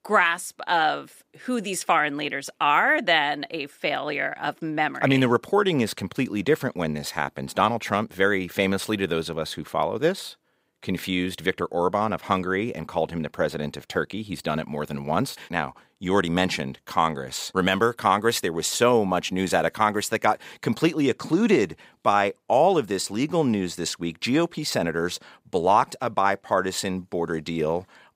grasp of who these foreign leaders are than a failure of memory. I mean, the reporting is completely different when this happens. Donald Trump, very famously to those of us who follow this, confused Viktor Orban of Hungary and called him the president of Turkey. He's done it more than once. Now, you already mentioned Congress. Remember, Congress, there was so much news out of Congress that got completely occluded by all of this legal news this week. GOP senators blocked a bipartisan border deal